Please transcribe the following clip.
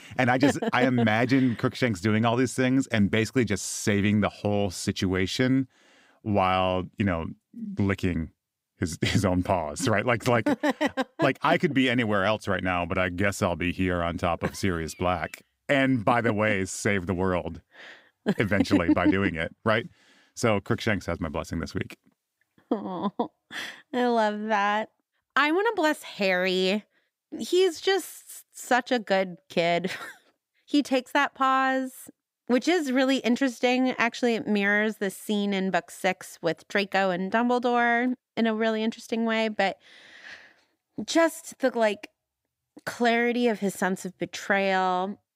And I just, I imagine Crookshanks doing all these things and basically just saving the whole situation while, you know, licking his, his own paws, right? Like, like, like I could be anywhere else right now, but I guess I'll be here on top of Sirius Black. And by the way, save the world eventually by doing it, right? So Crookshanks has my blessing this week. Oh, I love that. I want to bless Harry. He's just such a good kid. he takes that pause, which is really interesting. Actually, it mirrors the scene in book six with Draco and Dumbledore in a really interesting way, but just the like clarity of his sense of betrayal